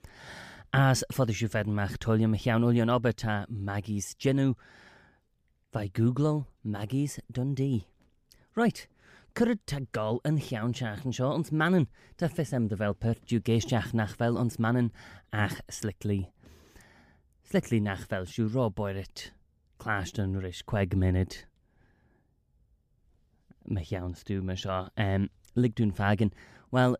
As for the Juvenmach Tolem Hyanulyon oberta maggis genu vi google maggis dundee. Right. Current tagal and chyoncha uns Mannen, to fissem developer du nach nachvel uns Mannen, ach slickly. Slightly nachvel wel, schuw, roh, beurt, klashtun, risch, kweg, minnit. Mechjounstu, mech, ah, lig dun fagen. Wel,